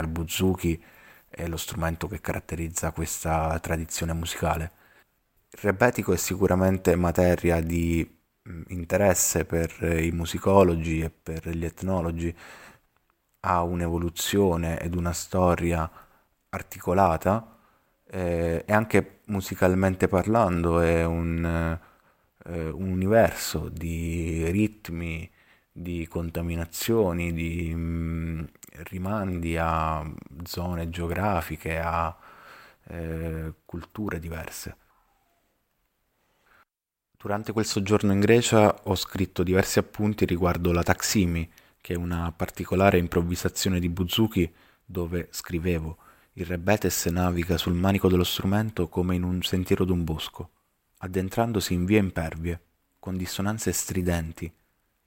buzuki, è lo strumento che caratterizza questa tradizione musicale. Il rebetico è sicuramente materia di interesse per i musicologi e per gli etnologi, ha un'evoluzione ed una storia. Articolata, eh, e anche musicalmente parlando, è un, eh, un universo di ritmi, di contaminazioni, di mm, rimandi a zone geografiche, a eh, culture diverse. Durante quel soggiorno in Grecia ho scritto diversi appunti riguardo la Taximi, che è una particolare improvvisazione di Buzuki dove scrivevo. Il rebete naviga sul manico dello strumento come in un sentiero d'un bosco, addentrandosi in vie impervie, con dissonanze stridenti,